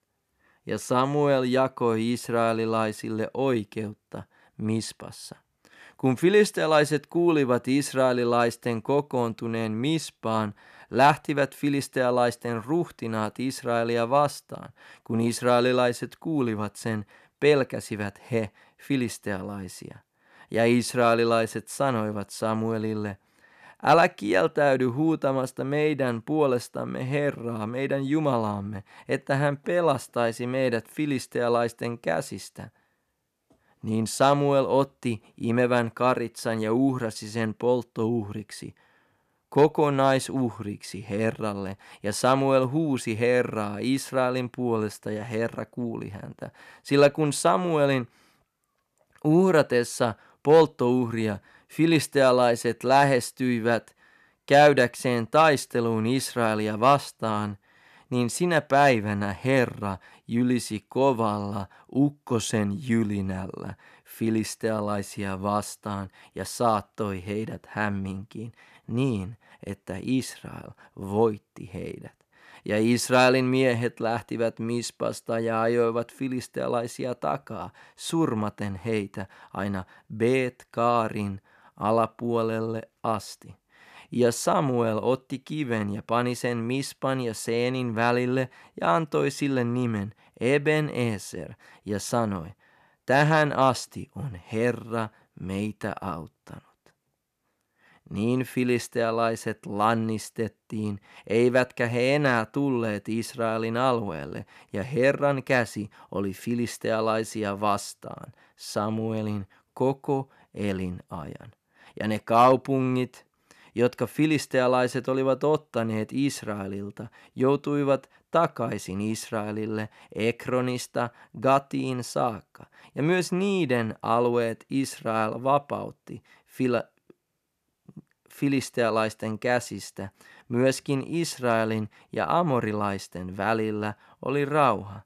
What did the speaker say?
Ja Samuel jakoi israelilaisille oikeutta Mispassa. Kun filistealaiset kuulivat israelilaisten kokoontuneen Mispaan, lähtivät filistealaisten ruhtinaat Israelia vastaan. Kun israelilaiset kuulivat sen, pelkäsivät he filistealaisia, ja israelilaiset sanoivat Samuelille: "Älä kieltäydy huutamasta meidän puolestamme Herraa, meidän Jumalaamme, että hän pelastaisi meidät filistealaisten käsistä." Niin Samuel otti imevän karitsan ja uhrasi sen polttouhriksi, kokonaisuhriksi Herralle. Ja Samuel huusi Herraa Israelin puolesta, ja Herra kuuli häntä. Sillä kun Samuelin uhratessa polttouhria, filistealaiset lähestyivät käydäkseen taisteluun Israelia vastaan niin sinä päivänä Herra ylisi kovalla ukkosen ylinällä filistealaisia vastaan ja saattoi heidät hämminkin niin, että Israel voitti heidät. Ja Israelin miehet lähtivät mispasta ja ajoivat filistealaisia takaa, surmaten heitä aina Bet-kaarin alapuolelle asti. Ja Samuel otti kiven ja pani sen mispan ja seenin välille ja antoi sille nimen Eben Eser ja sanoi, tähän asti on Herra meitä auttanut. Niin filistealaiset lannistettiin, eivätkä he enää tulleet Israelin alueelle, ja Herran käsi oli filistealaisia vastaan Samuelin koko elinajan. Ja ne kaupungit, jotka filistealaiset olivat ottaneet Israelilta, joutuivat takaisin Israelille Ekronista Gatiin saakka. Ja myös niiden alueet Israel vapautti fila- filistealaisten käsistä. Myöskin Israelin ja amorilaisten välillä oli rauha.